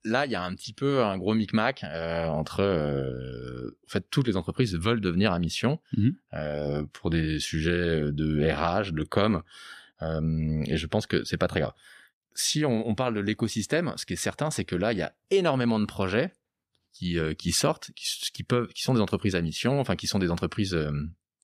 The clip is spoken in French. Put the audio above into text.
Là il y a un petit peu un gros micmac euh, entre euh, en fait toutes les entreprises veulent devenir à mission mm-hmm. euh, pour des sujets de RH, de com, euh, et je pense que c'est pas très grave. Si on parle de l'écosystème, ce qui est certain, c'est que là, il y a énormément de projets qui, euh, qui sortent, qui, qui peuvent, qui sont des entreprises à mission, enfin qui sont des entreprises euh,